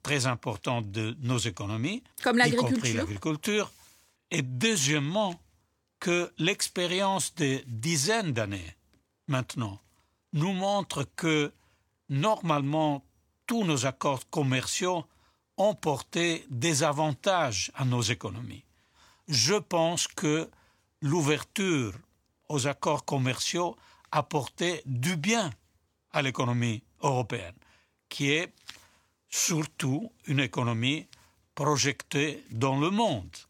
très importants de nos économies, Comme y compris l'agriculture. Et deuxièmement, que l'expérience des dizaines d'années maintenant nous montre que normalement tous nos accords commerciaux ont porté des avantages à nos économies. Je pense que l'ouverture aux accords commerciaux apporter du bien à l'économie européenne, qui est surtout une économie projectée dans le monde,